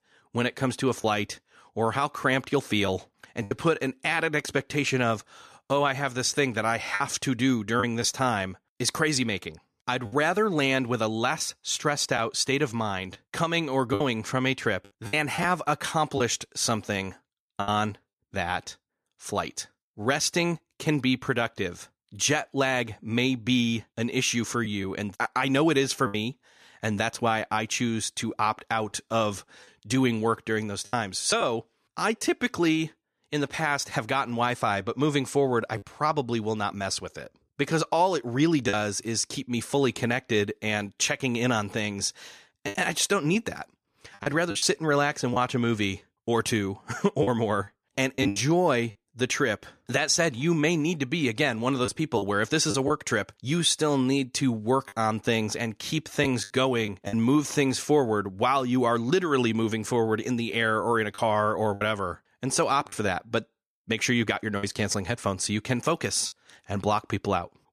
when it comes to a flight or how cramped you'll feel. And to put an added expectation of, oh, I have this thing that I have to do during this time is crazy making. I'd rather land with a less stressed out state of mind coming or going from a trip than have accomplished something on that flight. Resting can be productive jet lag may be an issue for you and i know it is for me and that's why i choose to opt out of doing work during those times so i typically in the past have gotten wi-fi but moving forward i probably will not mess with it because all it really does is keep me fully connected and checking in on things and i just don't need that i'd rather sit and relax and watch a movie or two or more and enjoy the trip. That said, you may need to be, again, one of those people where if this is a work trip, you still need to work on things and keep things going and move things forward while you are literally moving forward in the air or in a car or whatever. And so opt for that, but make sure you've got your noise canceling headphones so you can focus and block people out.